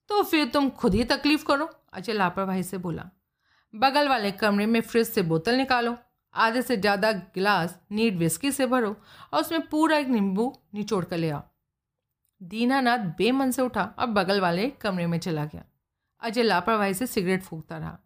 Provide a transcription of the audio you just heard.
तो फिर तुम खुद ही तकलीफ करो अच्छे लापरवाही से बोला बगल वाले कमरे में फ्रिज से बोतल निकालो आधे से ज्यादा गिलास नीट बिस्किट से भरो और उसमें पूरा एक नींबू निचोड़ नी कर ले आओ दीना बेमन से उठा और बगल वाले कमरे में चला गया अजय लापरवाही से सिगरेट फूकता रहा